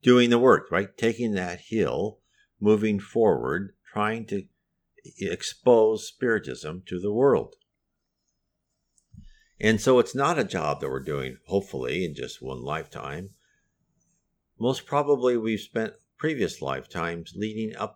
doing the work right taking that hill moving forward trying to expose spiritism to the world and so it's not a job that we're doing hopefully in just one lifetime most probably we've spent previous lifetimes leading up